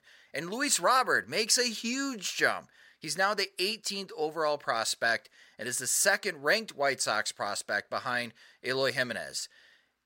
and Luis Robert makes a huge jump. He's now the 18th overall prospect and is the second-ranked White Sox prospect behind Eloy Jimenez.